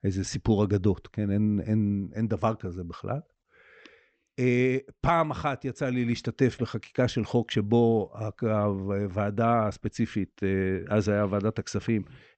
איזה סיפור אגדות, כן? אין, אין, אין דבר כזה בכלל. Uh, פעם אחת יצא לי להשתתף בחקיקה של חוק שבו הוועדה הספציפית, uh, אז היה ועדת הכספים,